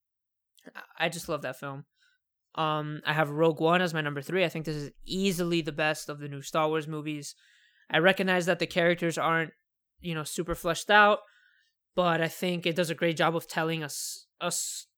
I just love that film. Um I have Rogue One as my number three. I think this is easily the best of the new Star Wars movies. I recognize that the characters aren't, you know, super fleshed out, but I think it does a great job of telling us a, a